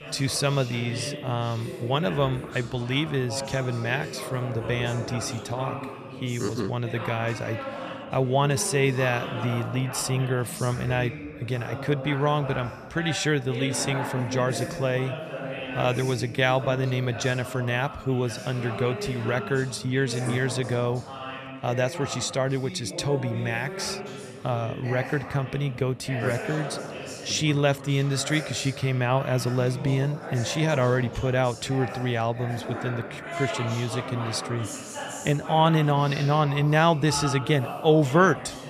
to some of these um, one of them i believe is kevin max from the band dc talk he was mm-hmm. one of the guys i, I want to say that the lead singer from and i again i could be wrong but i'm pretty sure the lead singer from jars of clay uh, there was a gal by the name of jennifer knapp who was under goatee records years and mm-hmm. years ago uh, that's where she started which is toby max uh, record company goatee mm-hmm. records she left the industry because she came out as a lesbian and she had already put out two or three albums within the Christian music industry and on and on and on. And now this is again overt,